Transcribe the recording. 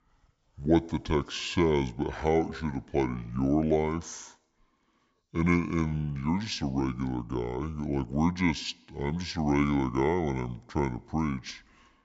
what the text says, but how it should apply to your life. And, and you're just a regular guy like we're just i'm just a regular guy when i'm trying to preach